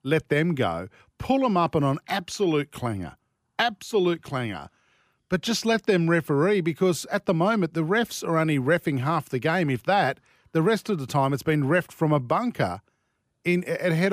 Let them go, pull them up, and on absolute clangor, absolute clangor. But just let them referee because at the moment the refs are only refing half the game. If that, the rest of the time it's been refed from a bunker in at